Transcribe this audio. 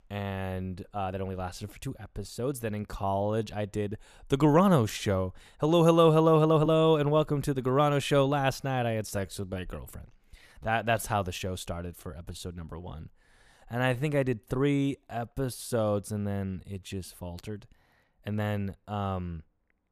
And uh, that only lasted for two episodes. Then in college, I did The Guarano Show. Hello, hello, hello, hello, hello, and welcome to The Guarano Show. Last night, I had sex with my girlfriend. That, that's how the show started for episode number one. And I think I did three episodes, and then it just faltered. And then um,